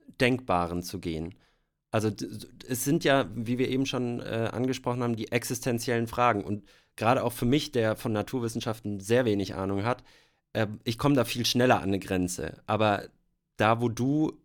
Denkbaren zu gehen. Also es sind ja, wie wir eben schon äh, angesprochen haben, die existenziellen Fragen und gerade auch für mich, der von Naturwissenschaften sehr wenig Ahnung hat, äh, ich komme da viel schneller an eine Grenze. Aber da, wo du